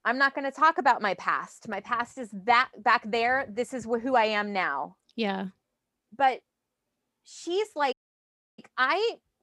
i'm not going to talk about my past my past is that back there this is who i am now yeah but she's like i